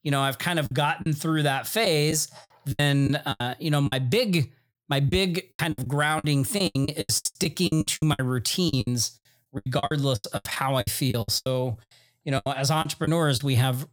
you know, I've kind of gotten through that phase. Then uh, you know, my big my big kind of grounding thing is sticking to my routines regardless of how i feel so you know as entrepreneurs we have